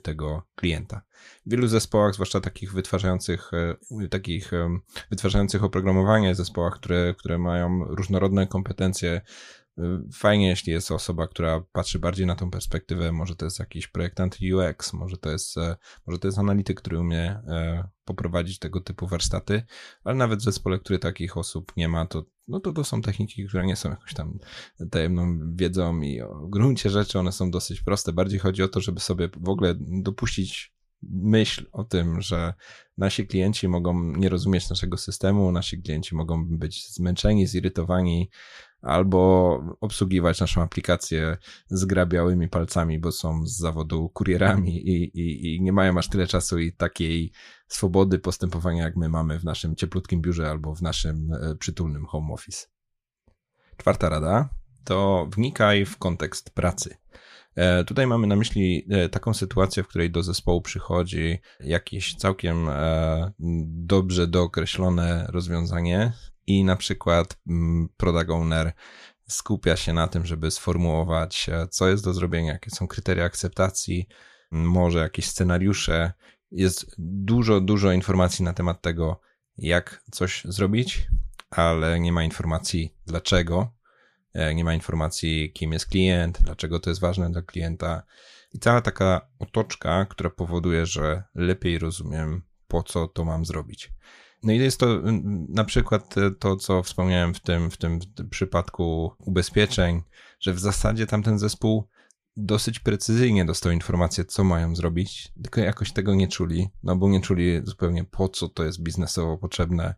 tego klienta. W wielu zespołach, zwłaszcza takich wytwarzających, takich wytwarzających oprogramowanie, zespołach, które, które mają różnorodne kompetencje, fajnie, jeśli jest osoba, która patrzy bardziej na tą perspektywę, może to jest jakiś projektant UX, może to jest może to jest analityk, który umie poprowadzić tego typu warsztaty, ale nawet w zespole, który takich osób nie ma, to no to, to są techniki, które nie są jakąś tam tajemną wiedzą i w gruncie rzeczy one są dosyć proste, bardziej chodzi o to, żeby sobie w ogóle dopuścić Myśl o tym, że nasi klienci mogą nie rozumieć naszego systemu. Nasi klienci mogą być zmęczeni, zirytowani albo obsługiwać naszą aplikację z grabiałymi palcami, bo są z zawodu kurierami i, i, i nie mają aż tyle czasu i takiej swobody postępowania, jak my mamy w naszym cieplutkim biurze, albo w naszym przytulnym home office. Czwarta rada, to wnikaj w kontekst pracy. Tutaj mamy na myśli taką sytuację, w której do zespołu przychodzi jakieś całkiem dobrze dookreślone rozwiązanie i na przykład protagoner skupia się na tym, żeby sformułować, co jest do zrobienia, jakie są kryteria akceptacji, może jakieś scenariusze. Jest dużo, dużo informacji na temat tego, jak coś zrobić, ale nie ma informacji dlaczego nie ma informacji, kim jest klient, dlaczego to jest ważne dla klienta i cała taka otoczka, która powoduje, że lepiej rozumiem, po co to mam zrobić. No i jest to na przykład to, co wspomniałem w tym, w tym, w tym przypadku ubezpieczeń, że w zasadzie tamten zespół dosyć precyzyjnie dostał informację, co mają zrobić, tylko jakoś tego nie czuli, no bo nie czuli zupełnie po co to jest biznesowo potrzebne